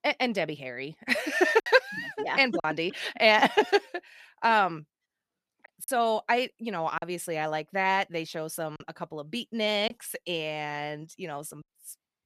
and Debbie Harry and Blondie and um, so i you know obviously i like that they show some a couple of beatniks and you know some